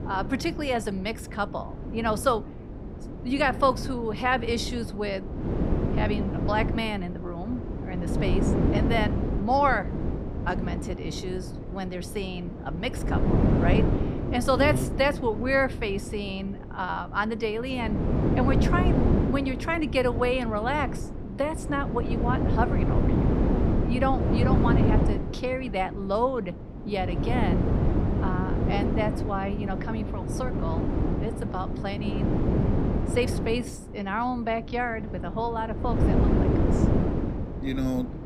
uh, particularly as a mixed couple, you know. So you got folks who have issues with having a black man in the room. Or in the space and then more augmented issues when they're seeing a mixed couple right and so that's mm-hmm. that's what we're facing uh, on the daily and and we're trying when you're trying to get away and relax that's not what you want hovering over you you don't you don't want to have to carry that load yet again uh and that's why you know coming full circle it's about planning safe space in our own backyard with a whole lot of folks that look like us you know